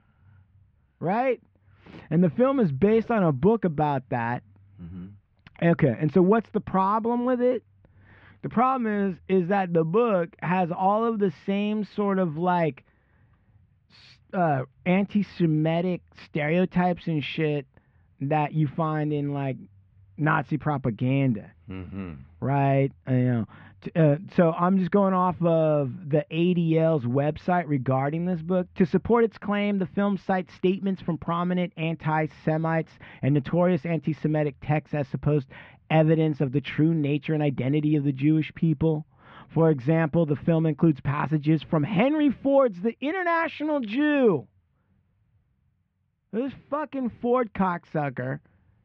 Right, and the film is based on a book about that. Mm-hmm. Okay, and so what's the problem with it? The problem is is that the book has all of the same sort of like. Uh, Anti-Semitic stereotypes and shit that you find in like Nazi propaganda, mm-hmm. right? Uh, you know. T- uh, so I'm just going off of the ADL's website regarding this book to support its claim. The film cites statements from prominent anti-Semites and notorious anti-Semitic texts as supposed evidence of the true nature and identity of the Jewish people. For example, the film includes passages from Henry Ford's The International Jew. This fucking Ford cocksucker,